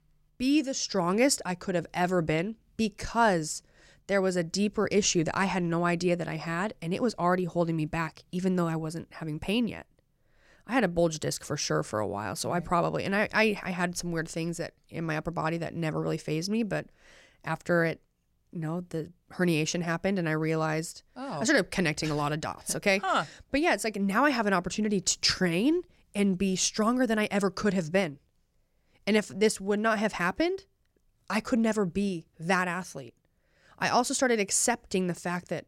be the strongest I could have ever been because. There was a deeper issue that I had no idea that I had, and it was already holding me back, even though I wasn't having pain yet. I had a bulge disc for sure for a while. So okay. I probably and I, I, I had some weird things that in my upper body that never really phased me, but after it, you know, the herniation happened and I realized oh. I started connecting a lot of dots. Okay. huh. But yeah, it's like now I have an opportunity to train and be stronger than I ever could have been. And if this would not have happened, I could never be that athlete. I also started accepting the fact that